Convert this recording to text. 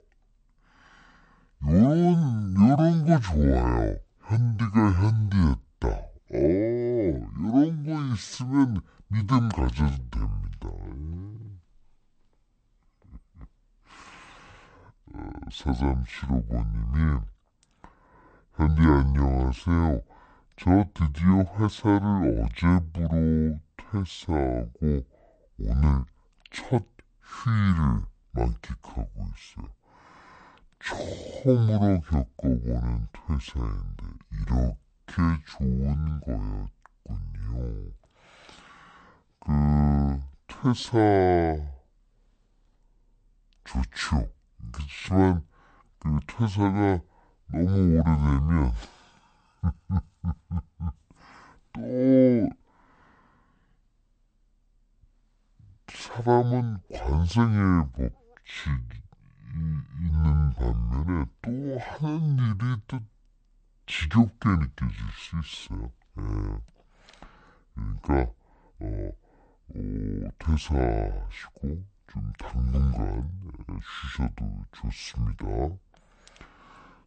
요런, 요런 거 좋아요. 현디가 현디했다. 어, 요런 거 있으면 믿음 가져도 됩니다. 네. 4375번님이, 현디 안녕하세요. 저 드디어 회사를 어제부로 퇴사하고, 오늘 첫 휴일을 만끽하고 있어요. 처음으로 겪어보는 퇴사인데 이렇게 좋은 거였군요 그 퇴사 좋죠 그렇지만 그 퇴사가 너무 오래되면 또 사람은 관성의 법칙이 있는 반면에 또 하는 일이 뜻 지겹게 느껴질 수 있어요 예 그러니까 어 어, 퇴사하시고, 좀 당분간 쉬셔도 좋습니다.